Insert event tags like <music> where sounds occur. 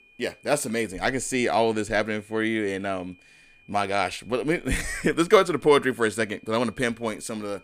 yeah that's amazing i can see all of this happening for you and um my gosh but well, I me mean, <laughs> let's go into the poetry for a second because i want to pinpoint some of the